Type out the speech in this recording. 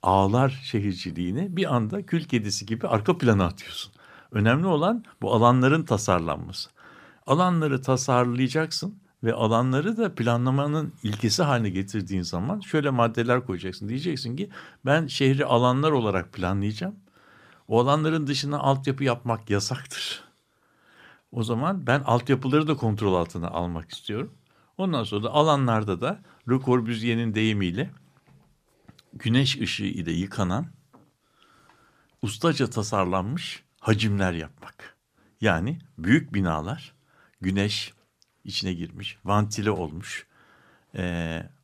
ağlar şehirciliğini bir anda kül kedisi gibi arka plana atıyorsun. Önemli olan bu alanların tasarlanması. Alanları tasarlayacaksın ve alanları da planlamanın ilkesi haline getirdiğin zaman şöyle maddeler koyacaksın. Diyeceksin ki ben şehri alanlar olarak planlayacağım. O alanların dışına altyapı yapmak yasaktır. O zaman ben altyapıları da kontrol altına almak istiyorum. Ondan sonra da alanlarda da Corbusier'in deyimiyle güneş ışığı ile yıkanan, ustaca tasarlanmış hacimler yapmak. Yani büyük binalar, güneş içine girmiş, vantile olmuş,